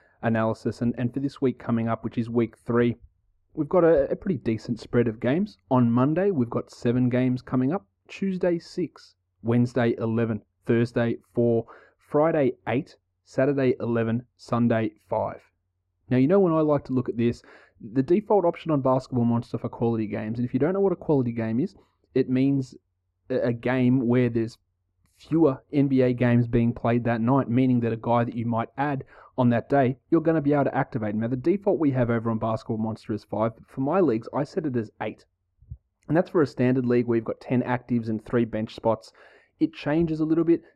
analysis and and for this week coming up which is week three we've got a, a pretty decent spread of games on Monday we've got seven games coming up Tuesday 6 wednesday 11 thursday 4 friday 8 saturday 11 sunday 5 now you know when i like to look at this the default option on basketball monster for quality games and if you don't know what a quality game is it means a game where there's fewer nba games being played that night meaning that a guy that you might add on that day you're going to be able to activate now the default we have over on basketball monster is 5 but for my leagues i set it as 8 and that's for a standard league where you've got 10 actives and 3 bench spots. It changes a little bit